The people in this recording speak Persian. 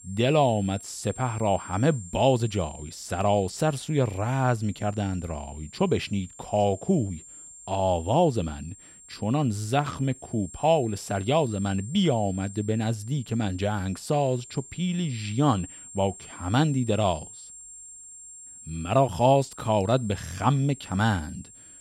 دل آمد سپه را همه باز جای سراسر سوی رز می کردند رای چو بشنید کاکوی آواز من چونان زخم کوپال سریاز من بی آمد به نزدیک من جنگ ساز چو پیلی جیان و کمندی دراز مرا خواست کارد به خم کمند